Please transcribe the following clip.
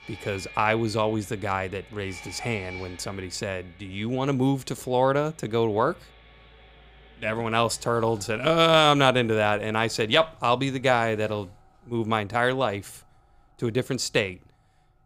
because I was always the guy that raised his hand when somebody said, Do you want to move to Florida to go to work? And everyone else turtled, said, oh, I'm not into that and I said, Yep, I'll be the guy that'll move my entire life to a different state